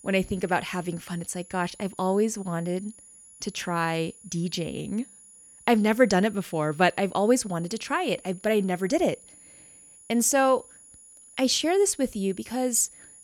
when i think about having fun it's like gosh i've always wanted to try djing i've never done it before but i've always wanted to try it I, but i never did it and so i share this with you because